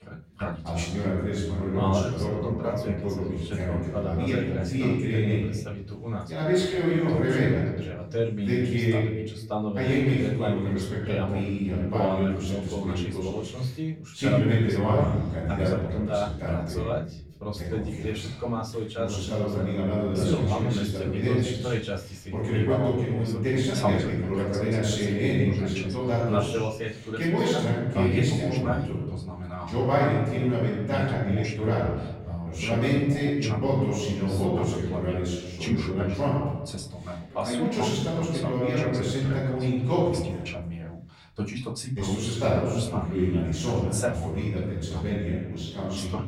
al señor Andrés Manuel López Obrador por parte del pueblo mexicano que todavía confía y cree en él. Y a la vez creo yo, nos revela de que allá en México, en lo que respecta al PRI y al PAN y otros entes políticos, simplemente no hay un candidato, un representante de confianza. Hemos estado también hablando de las elecciones estadounidenses, porque le cuento que en un interesante artículo, la cadena CNN presentó datos que muestran que en este momento Joe Biden tiene una ventaja electoral no solamente en votos sino votos electorales sobre Donald Trump. Pero hay muchos estados que todavía representan una incógnita. Estos estados incluyen Arizona, la Florida, Pennsylvania, Wisconsin